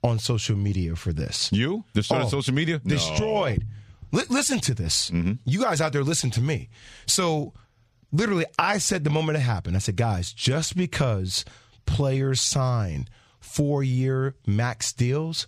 on social media for this you destroyed oh, on social media destroyed no. L- listen to this mm-hmm. you guys out there listen to me so literally I said the moment it happened I said guys just because players sign four-year Max deals